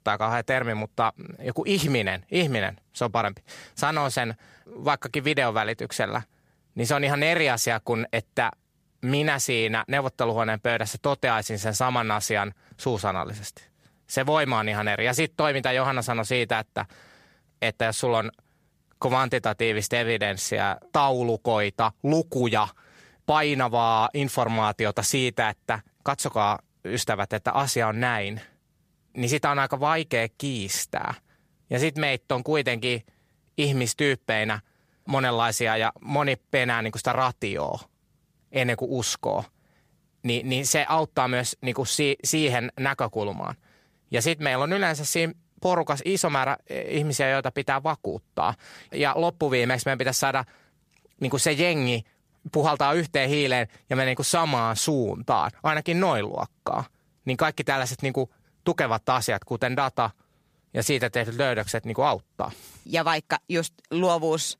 kauhean termi, mutta joku ihminen, ihminen, se on parempi, sanoo sen vaikkakin videovälityksellä, niin se on ihan eri asia kuin, että minä siinä neuvotteluhuoneen pöydässä toteaisin sen saman asian suusanallisesti. Se voima on ihan eri. Ja sitten toiminta Johanna sanoi siitä, että, että jos sulla on kvantitatiivista evidenssiä, taulukoita, lukuja, painavaa informaatiota siitä, että katsokaa ystävät, että asia on näin, niin sitä on aika vaikea kiistää. Ja sitten meitä on kuitenkin ihmistyyppeinä monenlaisia, ja moni penää niinku sitä ratioon ennen kuin uskoo. Niin se auttaa myös niinku siihen näkökulmaan. Ja sitten meillä on yleensä siinä porukas iso määrä ihmisiä, joita pitää vakuuttaa. Ja loppuviimeksi meidän pitäisi saada niinku se jengi puhaltaa yhteen hiileen ja menee niinku samaan suuntaan, ainakin noin luokkaa. Niin kaikki tällaiset. Niinku tukevat asiat, kuten data, ja siitä tehty löydökset niin kuin auttaa. Ja vaikka just luovuus